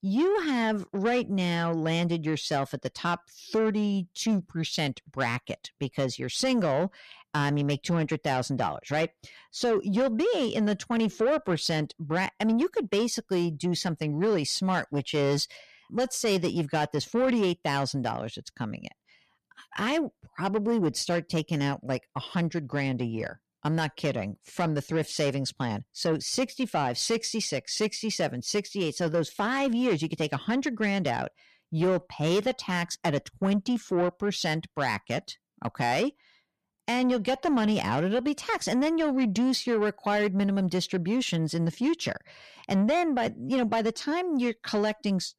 you have right now landed yourself at the top 32% bracket because you're single. Um, you make $200,000, right? So you'll be in the 24%. Bra- I mean, you could basically do something really smart, which is let's say that you've got this $48000 that's coming in i probably would start taking out like a hundred grand a year i'm not kidding from the thrift savings plan so 65 66 67 68 so those five years you could take a hundred grand out you'll pay the tax at a 24 percent bracket okay and you'll get the money out it'll be taxed and then you'll reduce your required minimum distributions in the future and then by you know by the time you're collecting